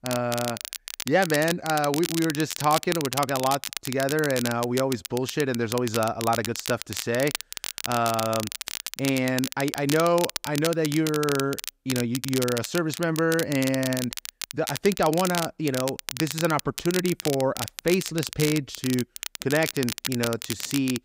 yeah, man. Uh, we we were just talking. We're talking a lot t- together, and uh, we always bullshit. And there's always a, a lot of good stuff to say. Um, and I I know I know that you're you know you're a service member, and the, I think I want to you know this is an opportunity for a faceless page to connect and you know to see